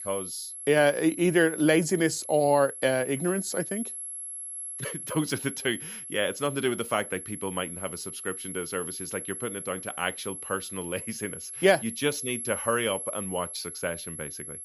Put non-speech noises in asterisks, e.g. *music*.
Yeah, uh, either laziness or uh, ignorance, I think. *laughs* Those are the two. Yeah, it's nothing to do with the fact that people mightn't have a subscription to the services. Like, you're putting it down to actual personal laziness. Yeah. You just need to hurry up and watch Succession, basically.